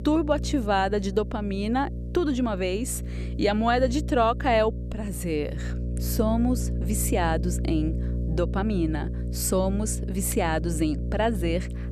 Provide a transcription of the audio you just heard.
turboativada de dopamina, tudo de uma vez, e a moeda de troca é o prazer. Somos viciados em dopamina. Somos viciados em prazer